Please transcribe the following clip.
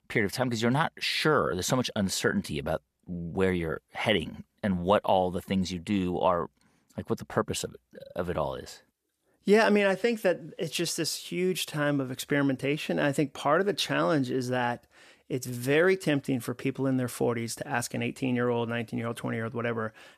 period of time because you're not sure. There's so much uncertainty about where you're heading and what all the things you do are, like what the purpose of it, of it all is. Yeah, I mean, I think that it's just this huge time of experimentation. I think part of the challenge is that it's very tempting for people in their 40s to ask an 18 year old, 19 year old, 20 year old, whatever,